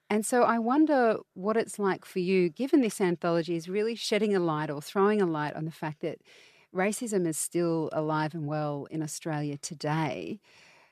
And so I wonder what it's like for you, given this anthology, is really shedding a light or throwing a light on the fact that racism is still alive and well in Australia today.